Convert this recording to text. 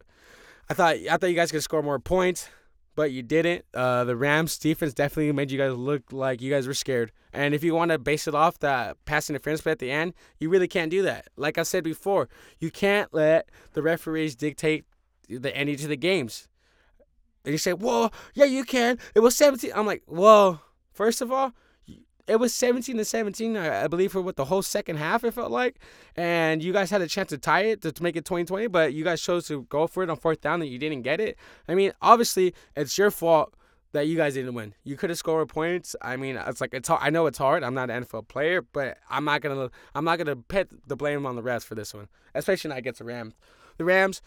I thought I thought you guys could score more points. But you didn't. Uh, the Rams' defense definitely made you guys look like you guys were scared. And if you want to base it off that passing defense at the end, you really can't do that. Like I said before, you can't let the referees dictate the ending to the games. And you say, well, yeah, you can. It was 17. I'm like, well, first of all, it was 17 to 17 i believe for what the whole second half it felt like and you guys had a chance to tie it to make it 2020 but you guys chose to go for it on fourth down and you didn't get it i mean obviously it's your fault that you guys didn't win you could have scored points i mean it's like it's hard. i know it's hard i'm not an nfl player but i'm not gonna i'm not gonna put the blame on the rest for this one especially not against the rams the rams